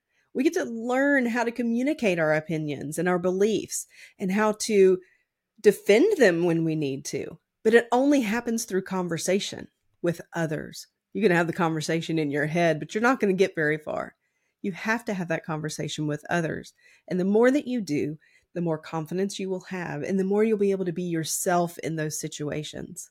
We get to learn how to communicate our opinions and our beliefs and how to defend them when we need to, but it only happens through conversation. With others. You're gonna have the conversation in your head, but you're not gonna get very far. You have to have that conversation with others. And the more that you do, the more confidence you will have, and the more you'll be able to be yourself in those situations.